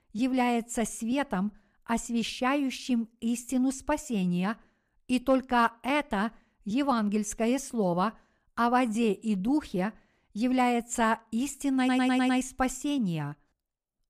является светом, освещающим истину спасения, и только это евангельское слово о воде и духе является истиной спасения –